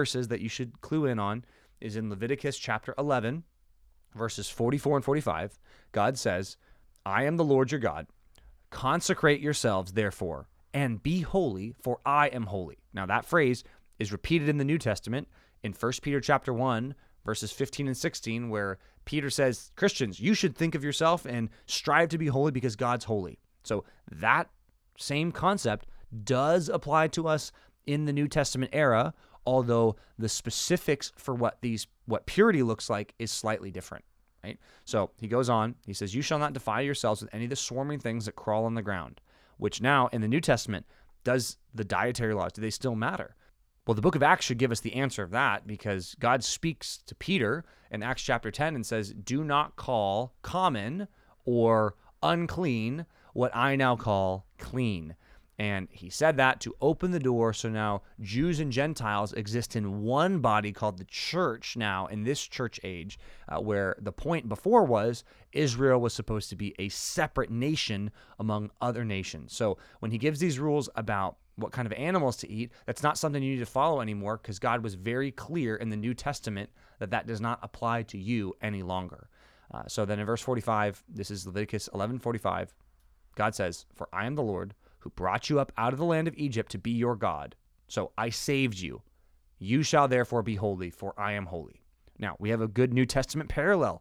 that you should clue in on is in leviticus chapter 11 verses 44 and 45 god says I am the Lord your God consecrate yourselves therefore and be holy for I am holy. Now that phrase is repeated in the New Testament in 1 Peter chapter 1 verses 15 and 16 where Peter says Christians you should think of yourself and strive to be holy because God's holy. So that same concept does apply to us in the New Testament era although the specifics for what these what purity looks like is slightly different. Right? So he goes on, he says, "You shall not defy yourselves with any of the swarming things that crawl on the ground, which now in the New Testament, does the dietary laws, do they still matter? Well, the book of Acts should give us the answer of that because God speaks to Peter in Acts chapter 10 and says, "Do not call common or unclean what I now call clean." and he said that to open the door so now Jews and Gentiles exist in one body called the church now in this church age uh, where the point before was Israel was supposed to be a separate nation among other nations so when he gives these rules about what kind of animals to eat that's not something you need to follow anymore cuz God was very clear in the New Testament that that does not apply to you any longer uh, so then in verse 45 this is Leviticus 11:45 God says for I am the Lord who brought you up out of the land of Egypt to be your god so i saved you you shall therefore be holy for i am holy now we have a good new testament parallel